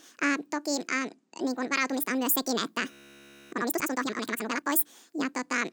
Äh, toki äh, niin kuin varautumista on myös sekin, että on omistusasunto ja on ehkä maksanut velat pois ja tota,